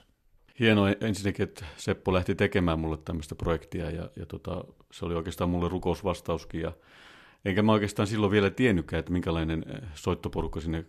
Hienoa ensinnäkin, että Seppo lähti tekemään mulle tämmöistä projektia ja, ja tota, se oli oikeastaan mulle rukousvastauskin. Ja, enkä mä oikeastaan silloin vielä tiennytkään, että minkälainen soittoporukka sinne